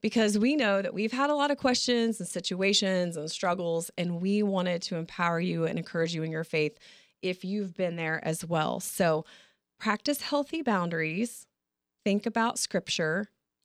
because we know that we've had a lot of questions and situations and struggles, and we wanted to empower you and encourage you in your faith if you've been there as well. So, practice healthy boundaries. Think about scripture.